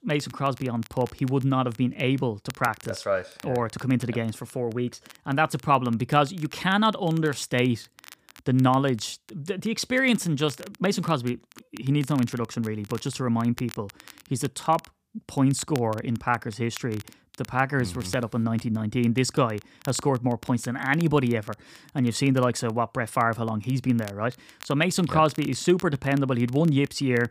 Mason Crosby on pup, he would not have been able to practice, right. yeah. or to come into the yeah. games for four weeks, and that's a problem because you cannot understate the knowledge, the, the experience, and just Mason Crosby. He needs no introduction, really. But just to remind people, he's the top. Point score in Packers history. The Packers mm-hmm. were set up in 1919. This guy has scored more points than anybody ever, and you've seen the likes of what Brett Favre, how long he's been there, right? So Mason Crosby yeah. is super dependable. He'd won Yips' year.